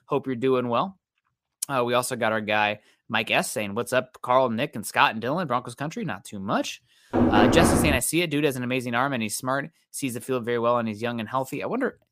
Hope you're doing well. Uh, we also got our guy, Mike S saying, what's up Carl, Nick and Scott and Dylan Broncos country. Not too much. Uh, Jesse saying, I see it. dude has an amazing arm and he's smart. Sees the field very well. And he's young and healthy. I wonder,